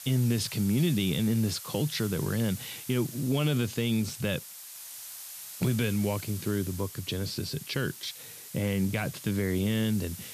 in this community and in this culture that we're in you know one of the things that we've been walking through the book of Genesis at church and got to the very end, and